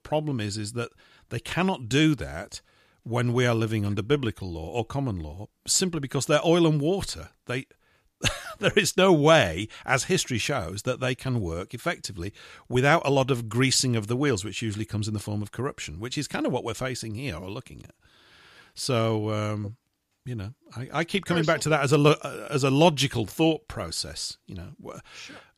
problem is is that they cannot do that when we are living under biblical law or common law simply because they're oil and water they there is no way as history shows that they can work effectively without a lot of greasing of the wheels which usually comes in the form of corruption which is kind of what we're facing here or looking at so um, you know I, I keep coming back to that as a lo- as a logical thought process you know where, sure.